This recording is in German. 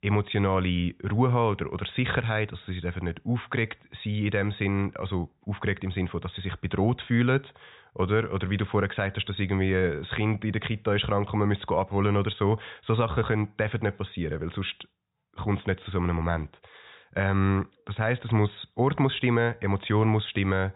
emotionale Ruhe haben oder, oder Sicherheit. dass also sie dürfen nicht aufgeregt sein in dem Sinn. Also, aufgeregt im Sinn, dass sie sich bedroht fühlen. Oder, oder wie du vorher gesagt hast, dass irgendwie ein das Kind in der Kita ist krank ist und man muss es abholen oder so. So Sachen definitiv nicht passieren, weil sonst kommt es nicht zu so einem Moment. Ähm, das heisst, es muss, Ort muss stimmen, Emotion muss stimmen,